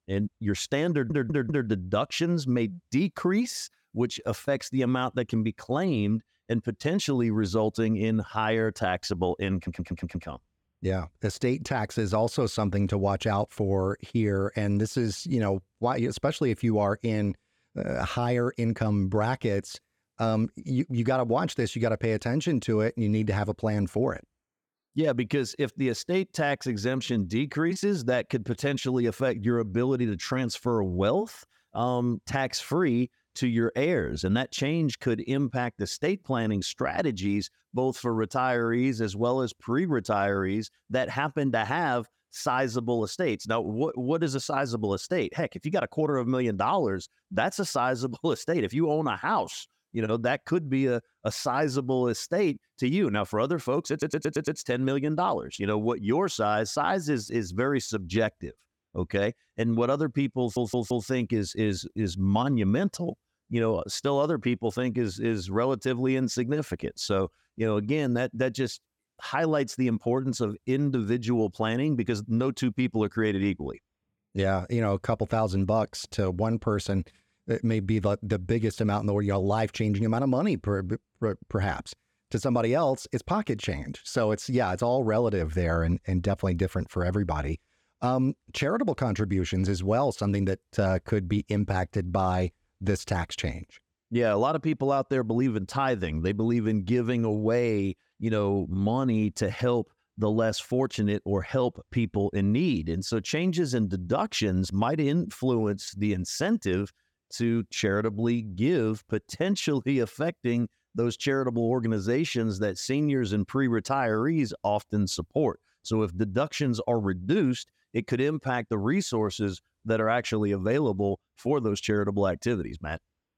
and your standard deductions may decrease which affects the amount that can be claimed and potentially resulting in higher taxable income. Yeah. Estate tax is also something to watch out for here. And this is, you know, why, especially if you are in uh, higher income brackets, um, you, you got to watch this. You got to pay attention to it and you need to have a plan for it. Yeah. Because if the estate tax exemption decreases, that could potentially affect your ability to transfer wealth um, tax free to your heirs and that change could impact estate planning strategies both for retirees as well as pre-retirees that happen to have sizable estates now what, what is a sizable estate heck if you got a quarter of a million dollars that's a sizable estate if you own a house you know that could be a, a sizable estate to you now for other folks it's $10 million you know what your size size is is very subjective okay and what other people think is is, is monumental you know still other people think is is relatively insignificant so you know again that that just highlights the importance of individual planning because no two people are created equally yeah you know a couple thousand bucks to one person it may be the the biggest amount in the world you a know, life-changing amount of money per, per perhaps to somebody else it's pocket change so it's yeah it's all relative there and and definitely different for everybody um charitable contributions as well something that uh, could be impacted by this tax change. Yeah, a lot of people out there believe in tithing. They believe in giving away, you know, money to help the less fortunate or help people in need. And so changes in deductions might influence the incentive to charitably give, potentially affecting those charitable organizations that seniors and pre-retirees often support. So if deductions are reduced, it could impact the resources that are actually available for those charitable activities matt